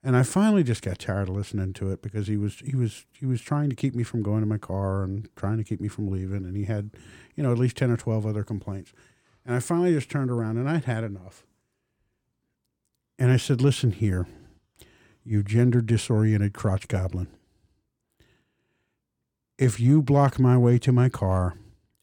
and I finally just got tired of listening to it because he was he was he was trying to keep me from going to my car and trying to keep me from leaving, and he had you know at least ten or twelve other complaints. And I finally just turned around and I'd had enough. And I said, "Listen here." you gender disoriented crotch goblin if you block my way to my car